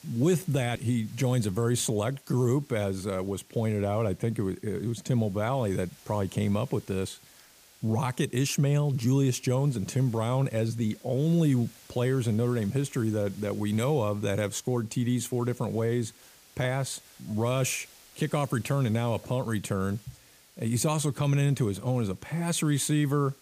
With that, he joins a very select group, as uh, was pointed out. I think it was it was Tim O'Valley that probably came up with this. Rocket Ishmael, Julius Jones, and Tim Brown as the only players in Notre Dame history that, that we know of that have scored TDs four different ways. Pass, rush, kickoff return, and now a punt return. He's also coming into his own as a pass receiver,